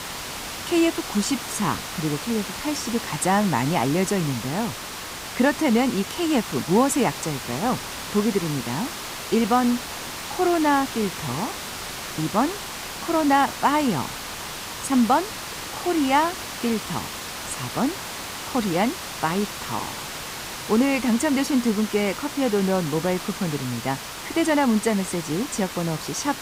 KF94 그리고 KF80이 가장 많이 알려져 있는데요. 그렇다면 이 KF 무엇의 약자일까요? 보기 드립니다. 1번 코로나 필터 2번 코로나 파이어 3번 코리아 필터 4번 코리안 파이터 오늘 당첨되신 두 분께 커피와 도넛, 모바일 쿠폰드립니다. 휴대전화 문자 메시지 지역번호 없이 샵